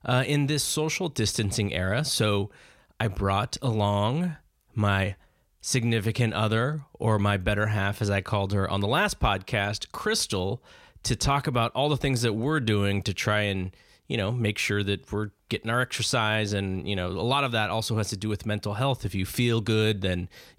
in this social distancing era. So I brought along my significant other or my better half as i called her on the last podcast crystal to talk about all the things that we're doing to try and you know make sure that we're getting our exercise and you know a lot of that also has to do with mental health if you feel good then